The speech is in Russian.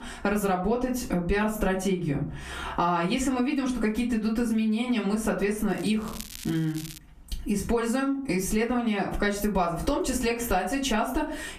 разработать пиар-стратегию. А если мы видим, что какие-то идут изменения, мы, соответственно, их используем исследования в качестве базы. В том числе, кстати, часто